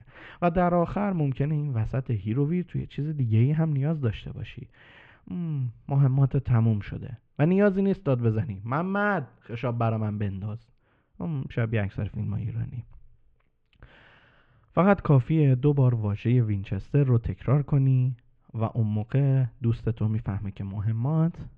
و در آخر ممکنه این وسط هیروویر توی چیز دیگه ای هم نیاز داشته باشی مهمات تموم شده و نیازی نیست داد بزنی محمد خشاب برا من بنداز شب یک سر فیلم ایرانی فقط کافیه دو بار واژه وینچستر رو تکرار کنی و اون موقع دوستتو میفهمه که مهمات